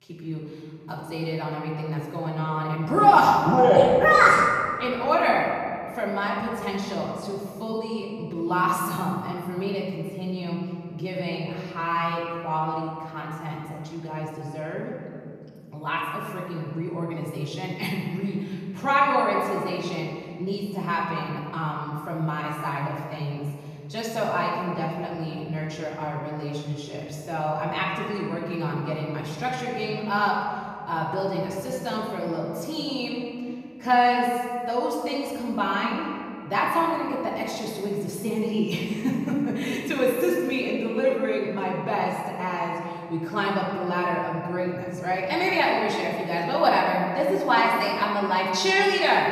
keep you updated on everything that's going on. And bruh, in order for my potential to fully blossom and for me to continue giving high quality content that you guys deserve lots of freaking reorganization and reprioritization needs to happen um, from my side of things just so i can definitely nurture our relationships. so i'm actively working on getting my structure game up uh, building a system for a little team because those things combined, that's how I'm going to get the extra swigs of sanity to assist me in delivering my best as we climb up the ladder of greatness, right? And maybe I overshare if you guys, but whatever. This is why I say I'm a life cheerleader